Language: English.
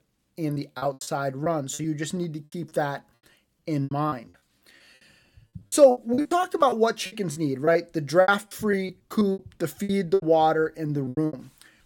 in the outside run. So you just need to keep that in mind. So we've talked about what chickens need, right? The draft free coop, the feed, the water, and the room.